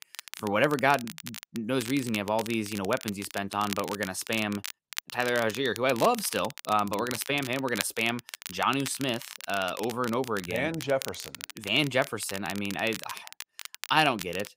for whatever God knows reason, you have all these you know weapons you spent on, but we're going to spam. Tyler auger who I love still, um, but we're gonna spam him. We're gonna spam Johnny Smith uh, over and over again. Van Jefferson. Van Jefferson. I mean, I I don't get it.